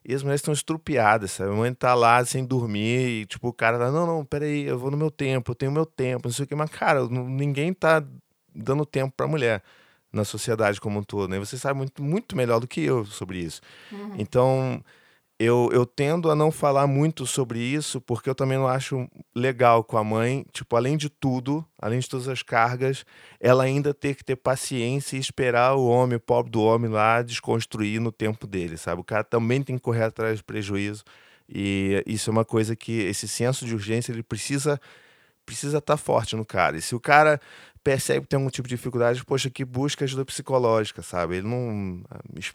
e as mulheres estão estrupiadas, sabe? A mulher tá lá sem dormir e tipo o cara lá, não, não, peraí, eu vou no meu tempo, eu tenho meu tempo. Não sei o que mas cara, ninguém tá dando tempo para a mulher na sociedade como um todo, né? Você sabe muito, muito melhor do que eu sobre isso. Uhum. Então, eu, eu tendo a não falar muito sobre isso, porque eu também não acho legal com a mãe, tipo, além de tudo, além de todas as cargas, ela ainda tem que ter paciência e esperar o homem, o pobre do homem lá, desconstruir no tempo dele, sabe? O cara também tem que correr atrás de prejuízo e isso é uma coisa que esse senso de urgência ele precisa precisa estar tá forte no cara. E se o cara Percebe que tem algum tipo de dificuldade, poxa, que busca ajuda psicológica, sabe? Ele não. A